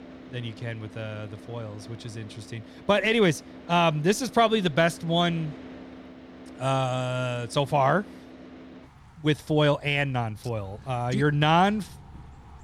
than you can with uh, the foils, which is interesting. But anyways, um, this is probably the best one uh, so far with foil and non-foil. Uh, your